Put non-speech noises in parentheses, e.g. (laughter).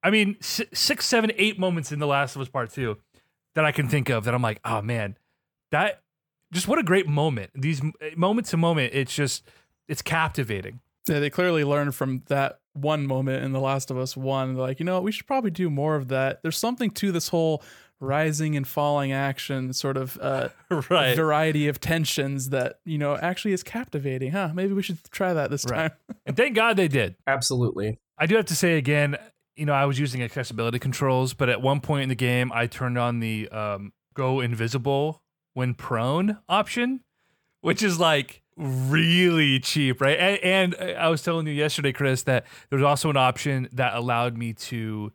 I mean, six, seven, eight moments in the Last of Us Part Two that I can think of that I'm like, oh man, that just what a great moment. These moment to moment, it's just it's captivating. Yeah, they clearly learned from that one moment in the Last of Us One. Like, you know, we should probably do more of that. There's something to this whole rising and falling action, sort of uh, (laughs) right. variety of tensions that you know actually is captivating, huh? Maybe we should try that this right. time. (laughs) and thank God they did. Absolutely, I do have to say again. You know, I was using accessibility controls, but at one point in the game, I turned on the um, go invisible when prone option, which is like really cheap, right? And I was telling you yesterday, Chris, that there was also an option that allowed me to